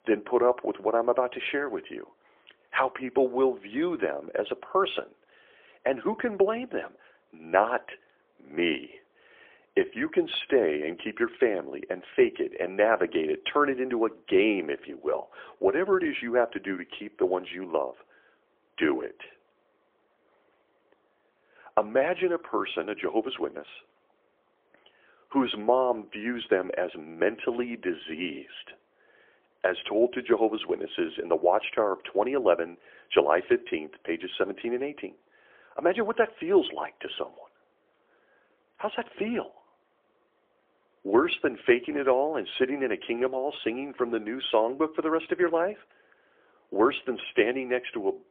than put up with what I'm about to share with you how people will view them as a person. And who can blame them? Not me. If you can stay and keep your family and fake it and navigate it, turn it into a game, if you will, whatever it is you have to do to keep the ones you love, do it. Imagine a person, a Jehovah's Witness, whose mom views them as mentally diseased, as told to Jehovah's Witnesses in the Watchtower of 2011, July 15th, pages 17 and 18. Imagine what that feels like to someone. How's that feel? Worse than faking it all and sitting in a kingdom hall singing from the new songbook for the rest of your life? Worse than standing next to a